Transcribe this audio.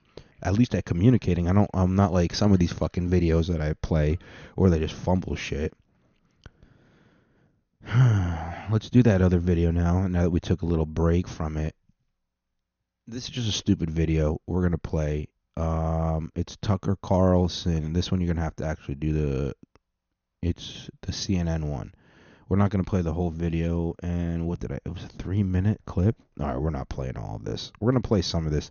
At least at communicating, I don't. I'm not like some of these fucking videos that I play, or they just fumble shit. Let's do that other video now. Now that we took a little break from it, this is just a stupid video. We're gonna play. Um, it's Tucker Carlson. This one you're gonna have to actually do the. It's the CNN one we're not going to play the whole video and what did i it was a 3 minute clip. All right, we're not playing all of this. We're going to play some of this.